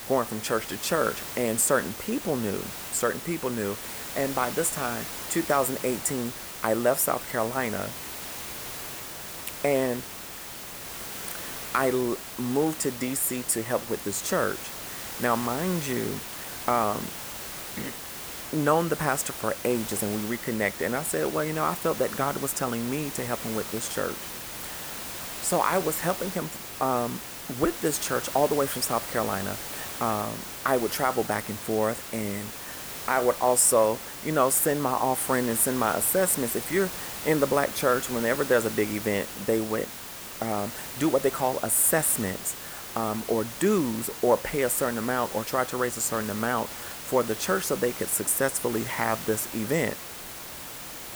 going from church to church, and certain people knew, certain people knew. and by this time, 2018, i left south carolina. and i l- moved to d.c. to help with this church. now, mind you, um, known the pastor for ages, and we reconnected, and i said, well, you know, i felt that god was telling me to help him with this church. so i was helping him. Um, with this church all the way from South Carolina, um, I would travel back and forth and I would also, you know, send my offering and send my assessments. If you're in the black church, whenever there's a big event, they would um, do what they call assessments um, or dues or pay a certain amount or try to raise a certain amount for the church so they could successfully have this event.